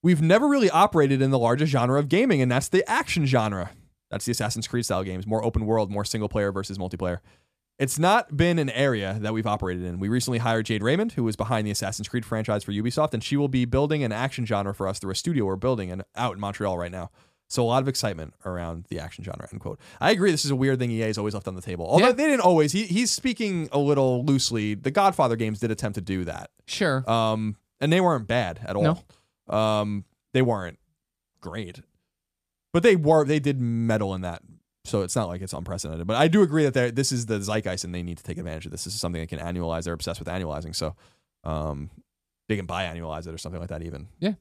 we've never really operated in the largest genre of gaming and that's the action genre that's the Assassin's Creed style games, more open world, more single player versus multiplayer. It's not been an area that we've operated in. We recently hired Jade Raymond, who was behind the Assassin's Creed franchise for Ubisoft, and she will be building an action genre for us through a studio we're building and out in Montreal right now. So a lot of excitement around the action genre. End quote. I agree. This is a weird thing EA has always left on the table. Although yeah. they didn't always. He, he's speaking a little loosely. The Godfather games did attempt to do that. Sure. Um, and they weren't bad at all. No. Um, they weren't great but they were they did medal in that so it's not like it's unprecedented but i do agree that this is the zeitgeist, and they need to take advantage of this this is something they can annualize they're obsessed with annualizing so um they can buy annualize it or something like that even yeah